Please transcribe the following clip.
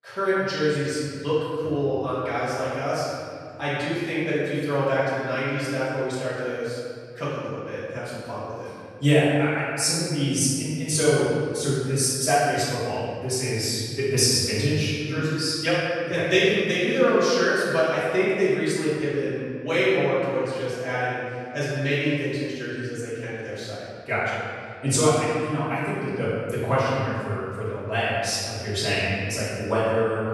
current jerseys look cool on guys like us i do think that if you throw it back to the 90s that's where we start to cook a little bit and have some fun with it yeah I, some of these and, and so so this saturday's football this is this is vintage mm-hmm. jerseys yep okay. and they do they do their own shirts but i think they've recently pivoted way more towards just adding as many vintage jerseys as they can to their site gotcha and so i you know i think that the the question here for for the legs like you're saying is like whether